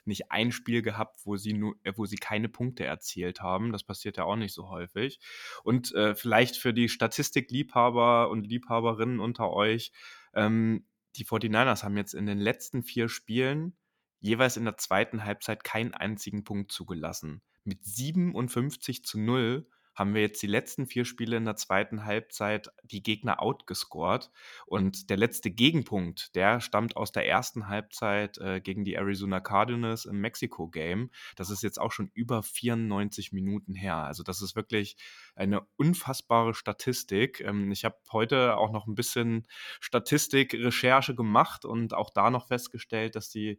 nicht ein Spiel gehabt, wo sie nur, äh, wo sie keine Punkte erzielt haben. Das passiert ja auch nicht so häufig. Und äh, vielleicht für die Statistikliebhaber und Liebhaberinnen unter euch, ähm, die 49ers haben jetzt in den letzten vier Spielen. Jeweils in der zweiten Halbzeit keinen einzigen Punkt zugelassen. Mit 57 zu 0 haben wir jetzt die letzten vier Spiele in der zweiten Halbzeit die Gegner outgescored. Und der letzte Gegenpunkt, der stammt aus der ersten Halbzeit äh, gegen die Arizona Cardinals im Mexico-Game. Das ist jetzt auch schon über 94 Minuten her. Also das ist wirklich eine unfassbare Statistik. Ähm, ich habe heute auch noch ein bisschen Statistik-Recherche gemacht und auch da noch festgestellt, dass